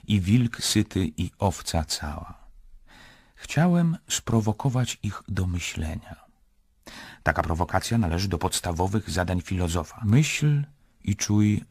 i wilk syty i owca cała. Chciałem sprowokować ich do myślenia. Taka prowokacja należy do podstawowych zadań filozofa: myśl i czuj